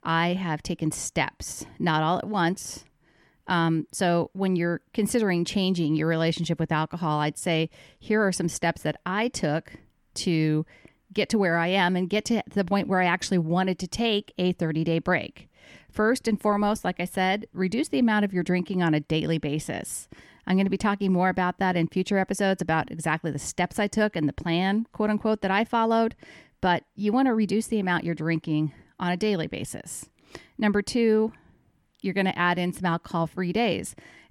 I have taken steps, not all at once. Um, so, when you're considering changing your relationship with alcohol, I'd say here are some steps that I took to get to where I am and get to the point where I actually wanted to take a 30 day break. First and foremost, like I said, reduce the amount of your drinking on a daily basis. I'm going to be talking more about that in future episodes about exactly the steps I took and the plan, quote unquote, that I followed. But you want to reduce the amount you're drinking on a daily basis. Number two, you're going to add in some alcohol-free days